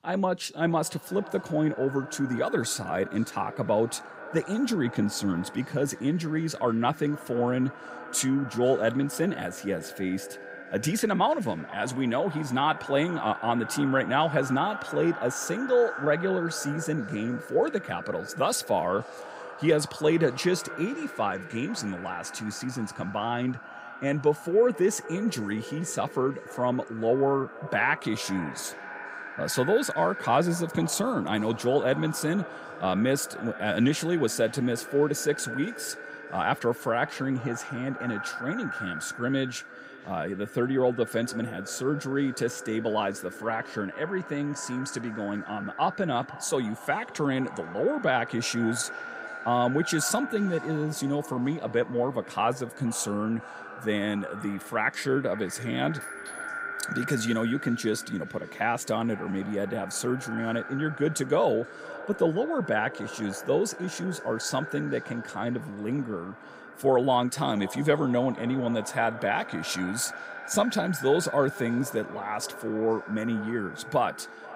I must, I must flip the coin over to the other side and talk about the injury concerns because injuries are nothing foreign to Joel Edmondson as he has faced. A decent amount of them, as we know, he's not playing uh, on the team right now. Has not played a single regular season game for the Capitals thus far. He has played just 85 games in the last two seasons combined, and before this injury, he suffered from lower back issues. Uh, so those are causes of concern. I know Joel Edmondson uh, missed initially was said to miss four to six weeks uh, after fracturing his hand in a training camp scrimmage. Uh, the 30-year-old defenseman had surgery to stabilize the fracture and everything seems to be going on the up and up so you factor in the lower back issues um, which is something that is you know for me a bit more of a cause of concern than the fractured of his hand because you know you can just you know put a cast on it or maybe you had to have surgery on it and you're good to go but the lower back issues those issues are something that can kind of linger for a long time if you've ever known anyone that's had back issues sometimes those are things that last for many years but